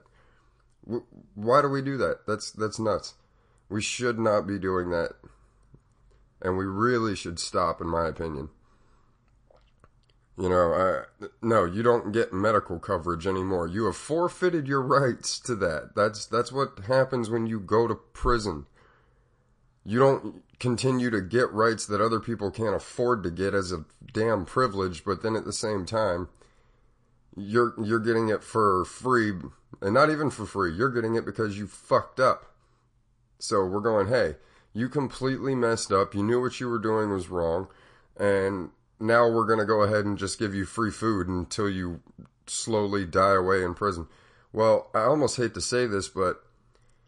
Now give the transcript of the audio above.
Why do we do that? That's, that's nuts. We should not be doing that. And we really should stop, in my opinion. You know, I, no, you don't get medical coverage anymore. You have forfeited your rights to that. That's that's what happens when you go to prison. You don't continue to get rights that other people can't afford to get as a damn privilege. But then at the same time, you're you're getting it for free, and not even for free. You're getting it because you fucked up. So we're going. Hey, you completely messed up. You knew what you were doing was wrong, and now we're going to go ahead and just give you free food until you slowly die away in prison. Well, I almost hate to say this, but